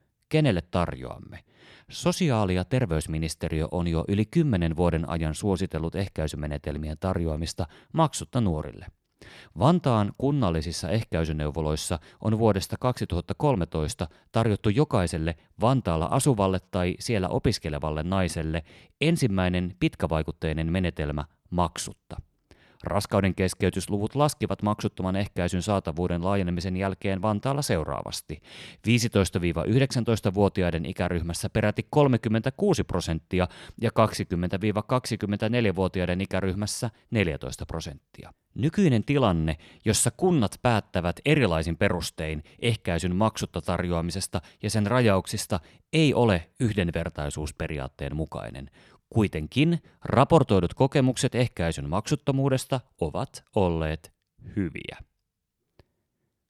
kenelle tarjoamme. Sosiaali- ja terveysministeriö on jo yli kymmenen vuoden ajan suositellut ehkäisymenetelmien tarjoamista maksutta nuorille. Vantaan kunnallisissa ehkäisyneuvoloissa on vuodesta 2013 tarjottu jokaiselle Vantaalla asuvalle tai siellä opiskelevalle naiselle ensimmäinen pitkävaikutteinen menetelmä maksutta. Raskauden keskeytysluvut laskivat maksuttoman ehkäisyn saatavuuden laajenemisen jälkeen Vantaalla seuraavasti. 15–19-vuotiaiden ikäryhmässä peräti 36 prosenttia ja 20–24-vuotiaiden ikäryhmässä 14 prosenttia. Nykyinen tilanne, jossa kunnat päättävät erilaisin perustein ehkäisyn maksutta tarjoamisesta ja sen rajauksista, ei ole yhdenvertaisuusperiaatteen mukainen. Kuitenkin raportoidut kokemukset ehkäisyn maksuttomuudesta ovat olleet hyviä.